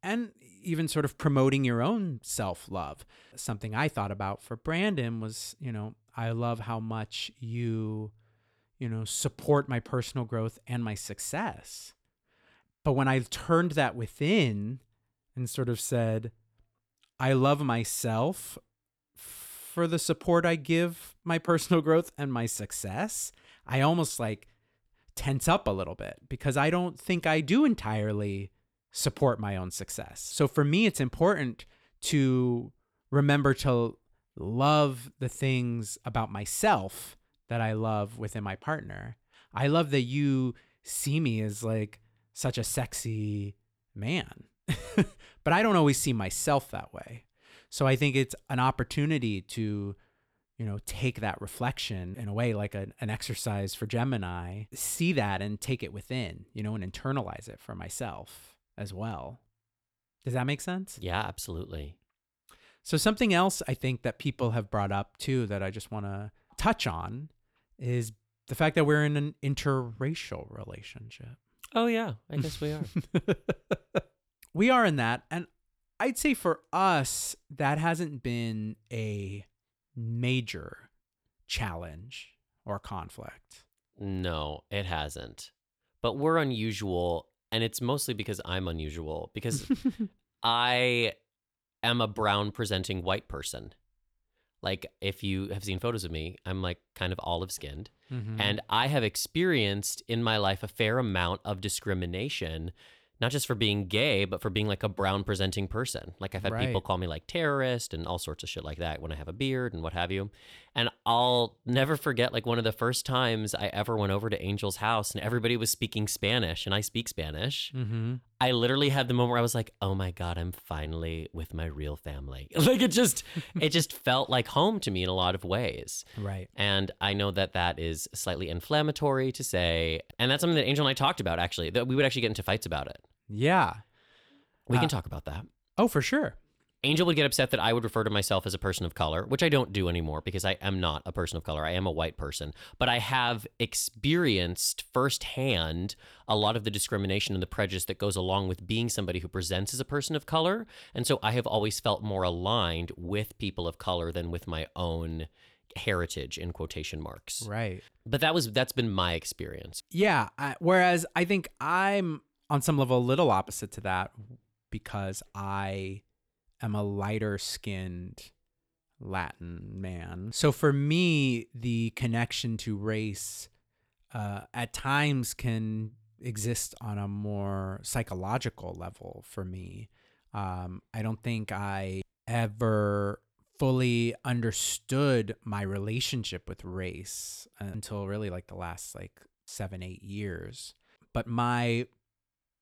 and even sort of promoting your own self love. Something I thought about for Brandon was, you know, I love how much you, you know, support my personal growth and my success. But when I turned that within and sort of said, I love myself for the support I give my personal growth and my success, I almost like tense up a little bit because I don't think I do entirely. Support my own success. So, for me, it's important to remember to love the things about myself that I love within my partner. I love that you see me as like such a sexy man, but I don't always see myself that way. So, I think it's an opportunity to, you know, take that reflection in a way like a, an exercise for Gemini, see that and take it within, you know, and internalize it for myself. As well. Does that make sense? Yeah, absolutely. So, something else I think that people have brought up too that I just want to touch on is the fact that we're in an interracial relationship. Oh, yeah, I guess we are. we are in that. And I'd say for us, that hasn't been a major challenge or conflict. No, it hasn't. But we're unusual and it's mostly because i'm unusual because i am a brown presenting white person like if you have seen photos of me i'm like kind of olive skinned mm-hmm. and i have experienced in my life a fair amount of discrimination not just for being gay, but for being like a brown presenting person. Like, I've had right. people call me like terrorist and all sorts of shit like that when I have a beard and what have you. And I'll never forget like one of the first times I ever went over to Angel's house and everybody was speaking Spanish and I speak Spanish. Mm hmm i literally had the moment where i was like oh my god i'm finally with my real family like it just it just felt like home to me in a lot of ways right and i know that that is slightly inflammatory to say and that's something that angel and i talked about actually that we would actually get into fights about it yeah we uh, can talk about that oh for sure angel would get upset that i would refer to myself as a person of color which i don't do anymore because i am not a person of color i am a white person but i have experienced firsthand a lot of the discrimination and the prejudice that goes along with being somebody who presents as a person of color and so i have always felt more aligned with people of color than with my own heritage in quotation marks right but that was that's been my experience yeah I, whereas i think i'm on some level a little opposite to that because i I'm a lighter skinned Latin man. So for me, the connection to race uh, at times can exist on a more psychological level for me. Um, I don't think I ever fully understood my relationship with race until really like the last like seven, eight years. But my